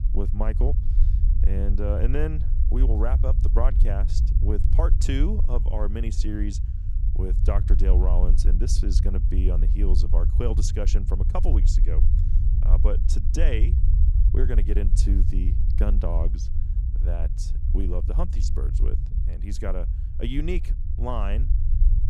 with Michael, and uh, and then we will wrap up the broadcast with part two of our mini series with Dr. Dale Rollins. And this is going to be on the heels of our quail discussion from a couple weeks ago, uh, but today. We're going to get into the gun dogs that we love to hunt these birds with. And he's got a, a unique line